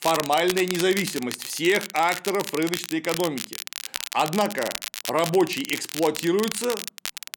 формальная независимость всех акторов рыночной экономики. Однако рабочий эксплуатируется